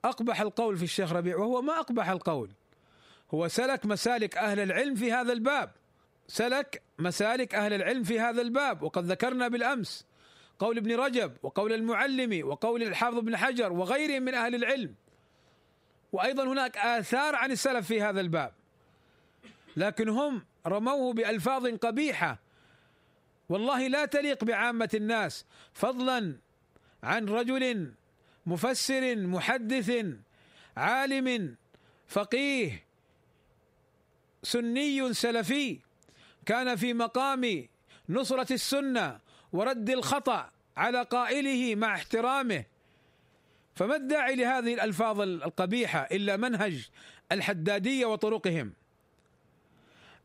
اقبح القول في الشيخ ربيع وهو ما اقبح القول هو سلك مسالك اهل العلم في هذا الباب سلك مسالك اهل العلم في هذا الباب وقد ذكرنا بالامس قول ابن رجب وقول المعلم وقول الحافظ بن حجر وغيرهم من اهل العلم وايضا هناك اثار عن السلف في هذا الباب لكن هم رموه بالفاظ قبيحه والله لا تليق بعامه الناس فضلا عن رجل مفسر محدث عالم فقيه سني سلفي كان في مقام نصرة السنة ورد الخطا على قائله مع احترامه فما الداعي لهذه الالفاظ القبيحة الا منهج الحدادية وطرقهم